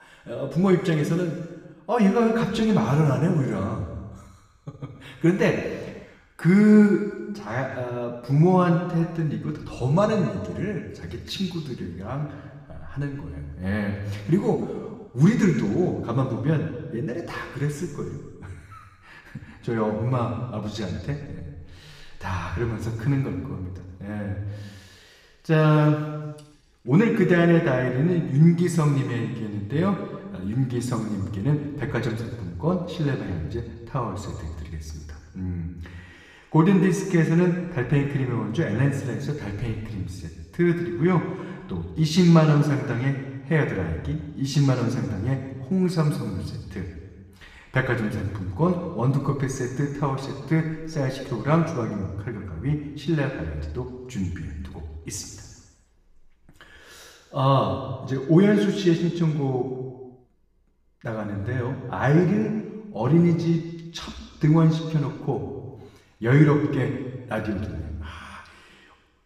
부모 입장에서는 어, 아, 얘가 왜 갑자기 말을 안 해, 우리랑. 그런데 그 자, 부모한테 했던 얘기보다 더 많은 얘기를 자기 친구들이랑 하는 거예요. 예. 그리고 우리들도 가만 보면 옛날에 다 그랬을걸요? 저희 엄마, 아버지한테. 예. 다 그러면서 크는 걸 겁니다. 예. 자, 오늘 그대안의 다이일는 윤기성님의 일기였는데요. 아, 윤기성님께는 백화점 상품권 실내 방향제 타월 세트 드리겠습니다. 음. 골든디스크에서는 달팽이 크림의 원조 엘렌슬라에서 달팽이 크림 세트 드리고요. 또, 20만원 상당의 헤어드라이기, 20만원 상당의 홍삼 선물 세트, 백화점 상품권, 원두커피 세트, 타월 세트, 쌀 10kg, 주방용 칼과 가위, 실내 방향제도 준비해 두고 있습니다. 아, 이제, 오연수 씨의 신청곡 나가는데요. 아이를 어린이집 첫등원시켜 놓고, 여유롭게 라디오 듣네요. 아,